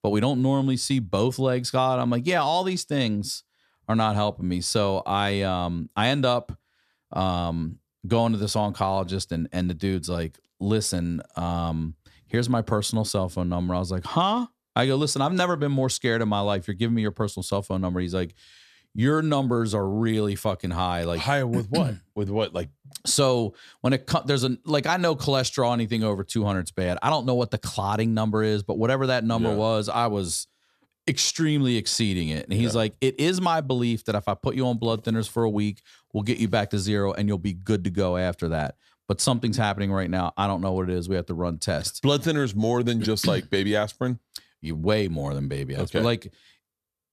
But we don't normally see both legs, God. I'm like, yeah, all these things are not helping me. So I um I end up um going to this oncologist, and and the dude's like, listen, um, here's my personal cell phone number. I was like, huh? I go, listen, I've never been more scared in my life. You're giving me your personal cell phone number. He's like, your numbers are really fucking high. Like high with what? with what? Like, so when it comes, there's a like I know cholesterol anything over 200 is bad. I don't know what the clotting number is, but whatever that number yeah. was, I was extremely exceeding it. And he's yeah. like, "It is my belief that if I put you on blood thinners for a week, we'll get you back to zero and you'll be good to go after that." But something's happening right now. I don't know what it is. We have to run tests. Blood thinners more than just like baby aspirin. You way more than baby okay. aspirin. Like.